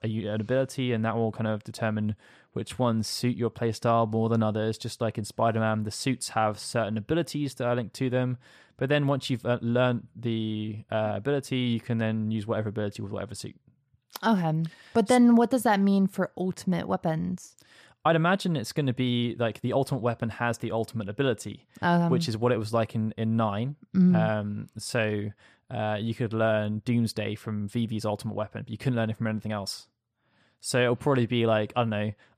a an ability and that will kind of determine which ones suit your playstyle more than others. Just like in Spider Man, the suits have certain abilities that are linked to them. But then once you've learned the uh, ability, you can then use whatever ability with whatever suit. Oh, okay. but then what does that mean for ultimate weapons? I'd imagine it's going to be like the ultimate weapon has the ultimate ability, um, which is what it was like in, in nine. Mm. Um, so uh, you could learn Doomsday from Vivi's ultimate weapon, but you couldn't learn it from anything else. So it'll probably be like, I don't know,